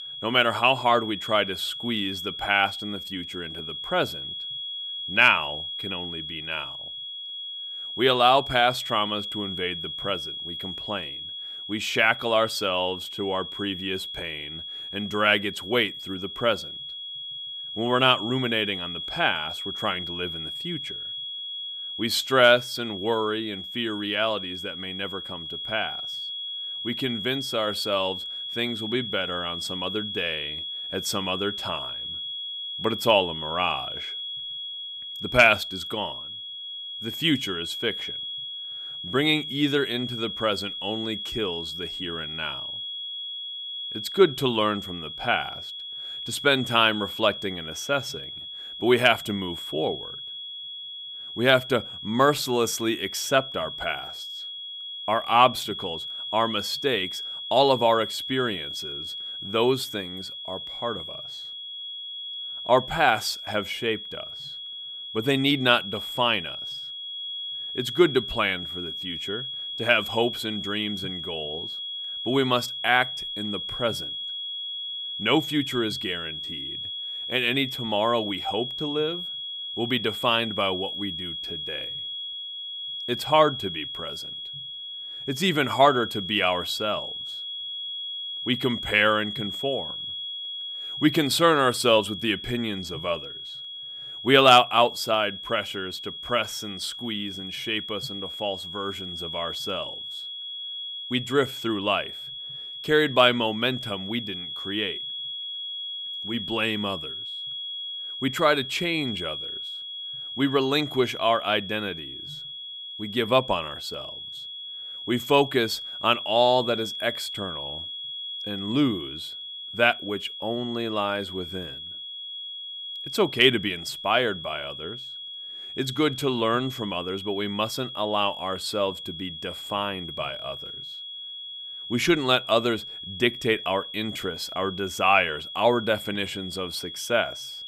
No matter how hard we try to squeeze the past and the future into the present, now can only be now. We allow past traumas to invade the present. We complain. We shackle ourselves to our previous pain and drag its weight through the present. When we're not ruminating on the past, we're trying to live in the future. We stress and worry and fear realities that may never come to pass. We convince ourselves things will be better on some other day, at some other time. But it's all a mirage. The past is gone. The future is fiction. Bringing either into the present only kills the here and now. It's good to learn from the past, to spend time reflecting and assessing, but we have to move forward. We have to mercilessly accept our pasts. Our obstacles, our mistakes, all of our experiences, those things are part of us. Our pasts have shaped us but they need not define us. It's good to plan for the future, to have hopes and dreams and goals, but we must act in the present. No future is guaranteed, and any tomorrow we hope to live will be defined by what we do today. It's hard to be present. It's even harder to be ourselves. We compare and conform. We concern ourselves with the opinions of others. We allow outside pressures to press and squeeze and shape us into false versions of ourselves. We drift through life, carried by momentum we didn't create. We blame others. We try to change others. We relinquish our identities. We give up on ourselves. We focus on all that is external and lose that which only lies within. It's okay to be inspired by others. It's good to learn from others, but we mustn't allow ourselves to be defined by others. We shouldn't let others dictate our interests, our desires, our definitions of success.